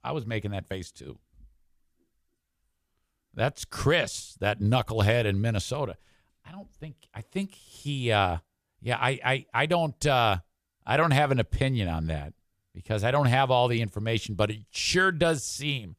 I was making that face too. That's Chris, that knucklehead in Minnesota. I don't think I think he uh, yeah I I, I don't uh, I don't have an opinion on that because I don't have all the information, but it sure does seem